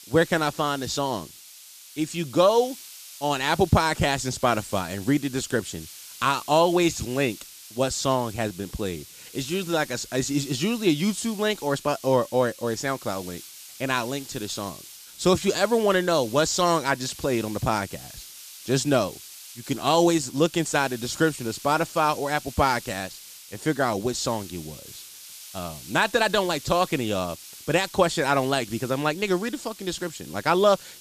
Where can I find the song?" If you go on Apple Podcasts and Spotify and read the description, I always link what song has been played. It's usually like a it's usually a YouTube link or a spot, or, or or a SoundCloud link and I link to the song. So if you ever want to know what song I just played on the podcast, just know you can always look inside the description of Spotify or Apple Podcast and figure out which song it was. Um, not that I don't like talking to y'all, but that question I don't like because I'm like, nigga, read the fucking description. Like I love